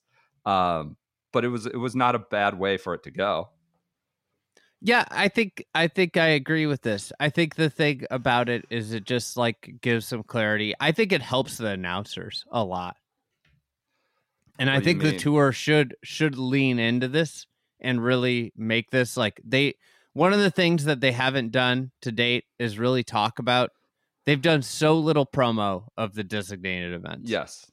Um, but it was it was not a bad way for it to go. Yeah, I think I think I agree with this. I think the thing about it is it just like gives some clarity. I think it helps the announcers a lot. And what I think the tour should should lean into this and really make this like they one of the things that they haven't done to date is really talk about they've done so little promo of the designated events. Yes,